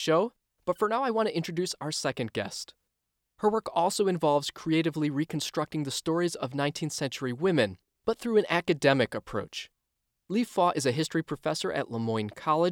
show, but for now, I want to introduce our second guest. Her work also involves creatively reconstructing the stories of 19th-century women, but through an academic approach. Lee Faw is a history professor at Lemoyne